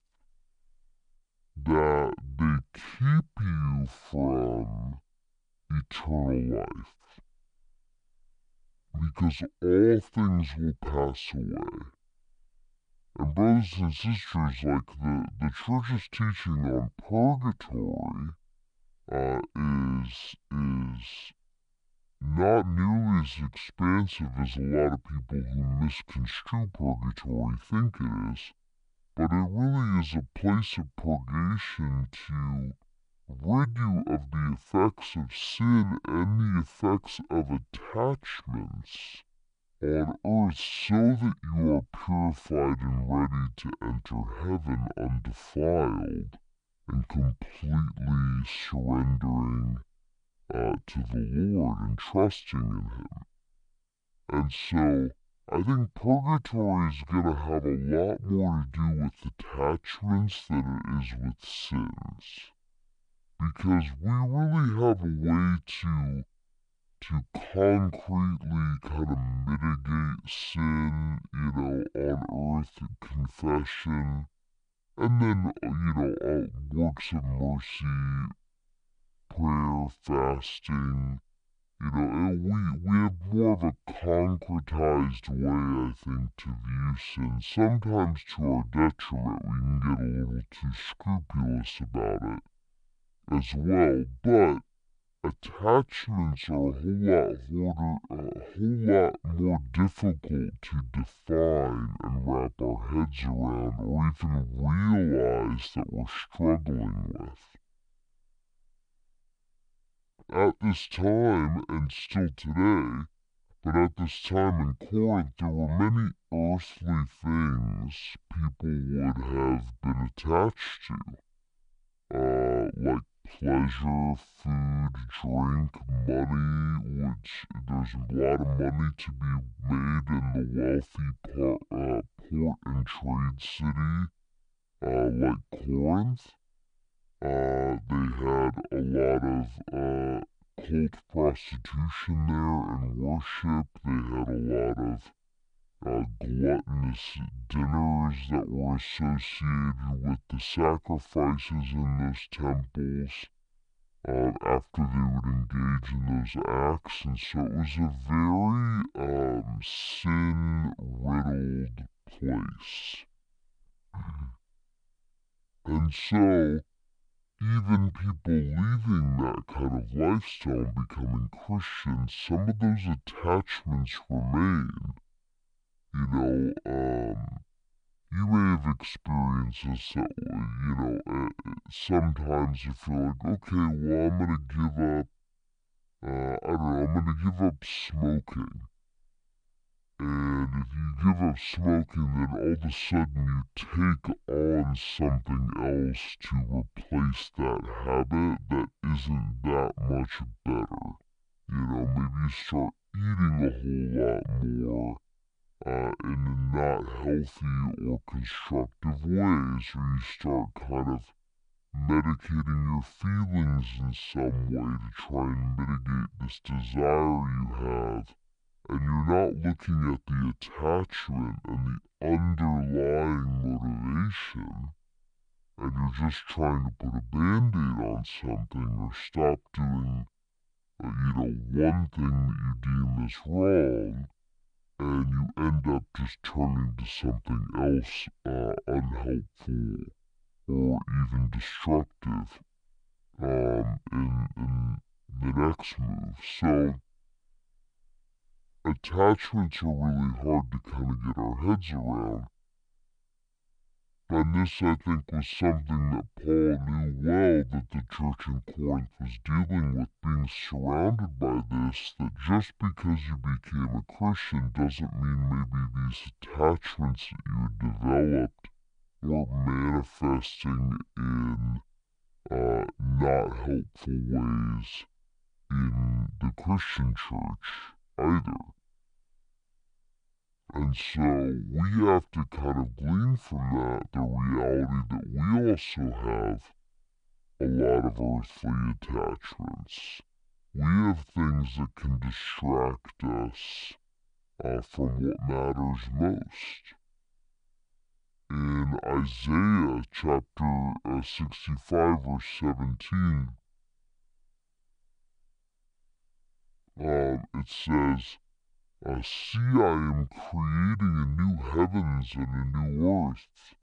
that they keep you from eternal life because all things will pass away and brothers and sisters like the, the church's teaching on purgatory uh, is is not nearly as expansive as a lot of people who misconstrue purgatory think it is but it really is a place of purgation to rid you of the effects of sin and the effects of attachments on earth so that you are purified and ready to enter heaven undefiled and completely surrendering uh, to the lord and trusting in him and so, I think purgatory is going to have a lot more to do with attachments than it is with sins. Because we really have a way to to concretely kind of mitigate sin, you know, on earth, confession, and then, you know, works of mercy, prayer, fasting, you know, it, we we have more of a concretized way I think to view sin. Sometimes to our detriment, we can get a little too scrupulous about it as well. But attachments are a whole lot harder a whole lot more difficult to define and wrap our heads around or even realize that we're struggling with. At this time and still today, but at this time in Corinth, there were many earthly things people would have been attached to, uh, like pleasure, food, drink, money, which there's a lot of money to be made in the wealthy par- uh, port and trade city uh, like Corinth. Uh, they had a lot of uh, cult prostitution there and worship. They had a lot of uh, gluttonous dinners that were associated with the sacrifices in those temples uh, after they would engage in those acts. And so it was a very um, sin riddled place. And so even people leaving that kind of lifestyle and becoming Christians, some of those attachments remain, you know, um, you may have experienced this, that, you know, sometimes if you're like, okay, well, I'm going to give up, uh, I don't know, I'm going to give up smoking. And if you give up smoking, then all of a sudden you take on something else to replace that habit that isn't that much better. You know, maybe you start eating a whole lot more uh, in a not healthy or constructive ways, or you start kind of medicating your feelings in some way to try and mitigate this desire you have. And you're not looking at the attachment and the underlying motivation, and you're just trying to put a Band-Aid on something or stop doing, uh, you know, one thing that you deem is wrong, and you end up just turning to something else uh, unhelpful or even destructive um, in, in the next move. So attachments are really hard to kind of get our heads around. And this, I think, was something that Paul knew well that the church in Corinth was dealing with, being surrounded by this, that just because you became a Christian doesn't mean maybe these attachments that you had developed weren't manifesting in... Uh, not helpful ways in the Christian church either. And so we have to kind of glean from that the reality that we also have a lot of earthly attachments. We have things that can distract us uh, from what matters most. In Isaiah chapter 65, verse 17, um, it says, See, I am creating a new heavens and a new earth.